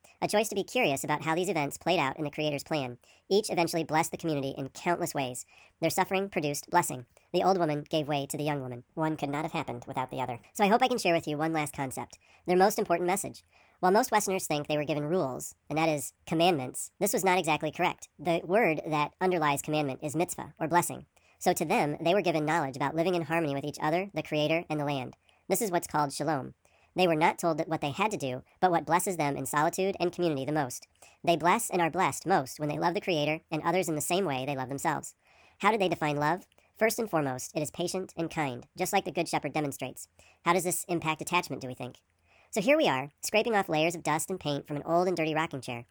a choice to be curious about how these events played out in the Creator's plan. Each eventually blessed the community in countless ways. Their suffering produced blessing. The old woman gave way to the young woman. One could not have happened without the other. So I hope I can share with you one last concept their most important message. While most Westerners think they were given rules, and that is, commandments, this was not exactly correct. The word that underlies commandment is mitzvah, or blessing. So to them, they were given knowledge about living in harmony with each other, the Creator, and the land. This is what's called shalom. They were not told that what they had to do, but what blesses them in solitude and community the most. They bless and are blessed most when they love the Creator and others in the same way they love themselves. How did they define love? First and foremost, it is patient and kind, just like the Good Shepherd demonstrates. How does this impact attachment, do we think? So here we are, scraping off layers of dust and paint from an old and dirty rocking chair.